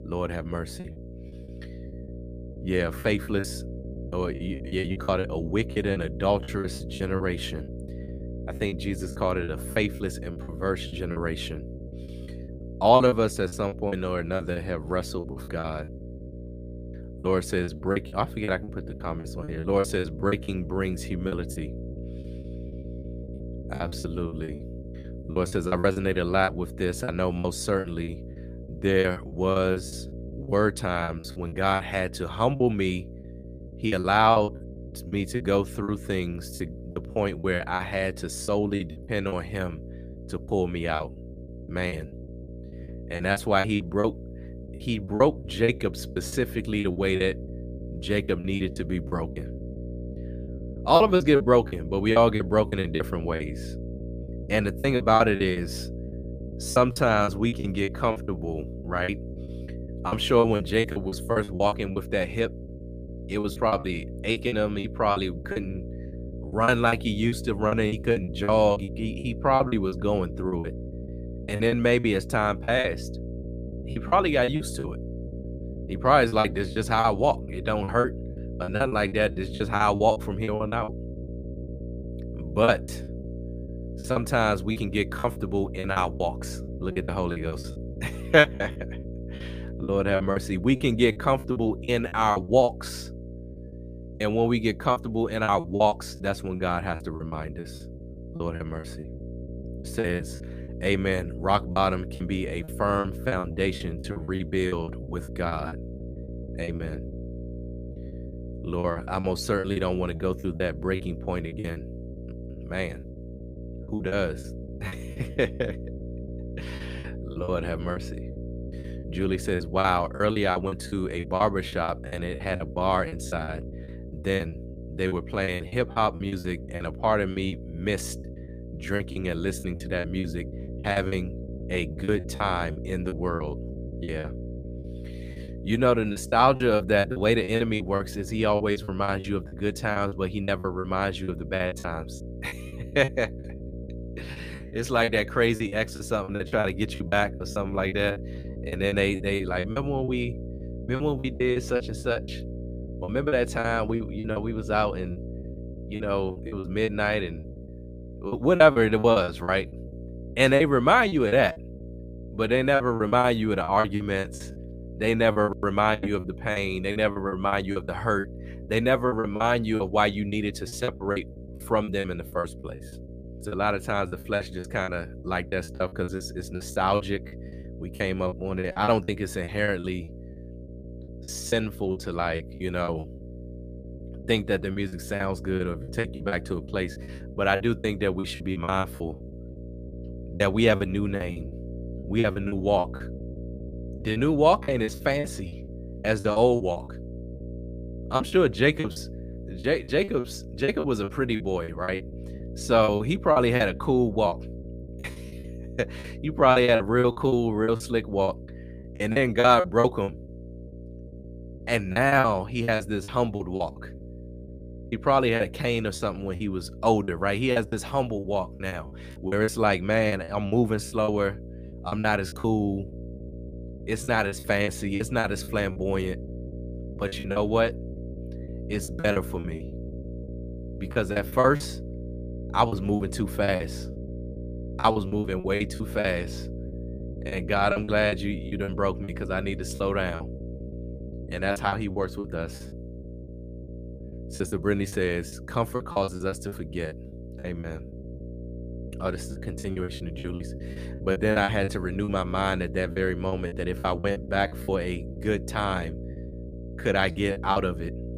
Lord, have mercy yeah faithless or yeah you called it a wicked and adulterous generation i think jesus called it a faithless and perverse generation all of us at some point or another have wrestled with god lord says break i forget i can put the comments on here lord says breaking brings humility absolutely lord says i resonate a lot with this i know most certainly there was were times when God had to humble me he allowed me to go through things to the point where i had to solely depend on him to pull me out man and that's why he broke he broke jacob specifically the way that jacob needed to be broken all of us get broken but we all get broken in different ways and the thing about it is sometimes we can get comfortable right I'm sure when Jacob was first walking with that hip, it was probably aching him. He probably couldn't run like he used to running. He couldn't jog. He, he, he probably was going through it. And then maybe as time passed, he probably got used to it. He probably is like, this is just how I walk. It don't hurt or nothing like that. This is just how I walk from here on out. But sometimes we can get comfortable in our walks. Look at the Holy Ghost. Lord have mercy. We can get comfortable in our walks. And when we get comfortable in our walks, that's when God has to remind us. Lord have mercy. It says, amen. Rock bottom can be a firm foundation to rebuild with God. Amen. Lord, I most certainly don't want to go through that breaking point again. Man, who does? Lord have mercy. Julie says, Wow, early I went to a barbershop and it had a bar inside. Then they were playing hip hop music, and a part of me missed drinking and listening to that music, having a good time in the world. Yeah. You know, the nostalgia of that, the way the enemy works is he always reminds you of the good times, but he never reminds you of the bad times. it's like that crazy ex or something that try to get you back or something like that. And then they they like, remember when, we, remember when we did such and such? Well, remember that time we, you know, we was out and, you know, it was midnight and whatever it was, right? And they remind you of that, but they never remind you of the arguments. They never remind you of the pain. They never remind you of the hurt. They never remind you of why you needed to separate from them in the first place. So a lot of times the flesh just kind of like that stuff because it's, it's nostalgic. We came up on it. I don't think it's inherently sinful to like you know think that the music sounds good or if it take you back to a place. but I do think that we should be mindful that we have a new name. We have a new walk. The new walk ain't as fancy as the old walk. I'm sure Jacob's J- Jacobs Jacob was a pretty boy, right? So he probably had a cool walk you probably had a real cool real slick walk and then god broke him and now he has this humbled walk he probably had a cane or something when he was older right he has this humble walk now where it's like man i'm moving slower i'm not as cool it's not as fancy it's not as flamboyant but you know what it's better for me because at first i was moving too fast i was moving way too fast and god i'm glad you you done broke me because i need to slow down and that's how he works with us sister brittany says comfort causes us to forget amen oh this is a continuation of julie's but then i had to renew my mind at that very moment that if i went back for a good time could i get out of it